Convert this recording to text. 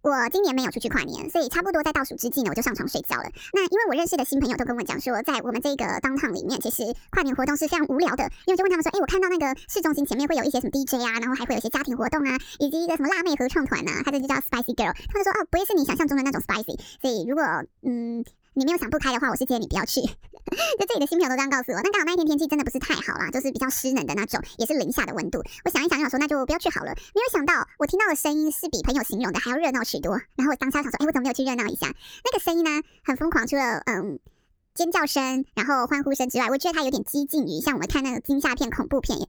我今年没有出去跨年，所以差不多在倒数之际呢，我就上床睡觉了。那因为我认识的新朋友都跟我讲说，在我们这个当堂里面，其实跨年活动是非常无聊的。因为我就问他们说：“哎、欸，我看到那个市中心前面会有一些什么 DJ 啊，然后还会有一些家庭活动啊，以及一个什么辣妹合唱团啊，他这就叫 Spicy Girl。”他们就说：“哦，不会是你想象中的那种 Spicy。”所以如果嗯。你没有想不开的话，我是建议你不要去。就这里的新朋友都这样告诉我。那刚好那一天天气真的不是太好啦，就是比较湿冷的那种，也是零下的温度。我想一想就想说，那就不要去好了。没有想到我听到的声音是比朋友形容的还要热闹许多。然后我当下就想说，哎、欸，我怎么没有去热闹一下？那个声音呢、啊，很疯狂，除了嗯。尖叫声，然后欢呼声之外，我觉得它有点激进于像我们看那个惊吓片、恐怖片